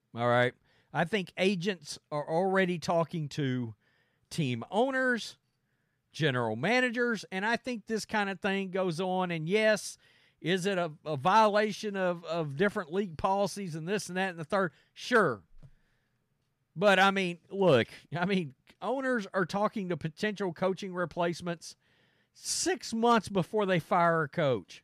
all right I think agents are already talking to team owners, general managers, and I think this kind of thing goes on. And yes, is it a, a violation of, of different league policies and this and that and the third? Sure. But I mean, look, I mean, owners are talking to potential coaching replacements six months before they fire a coach.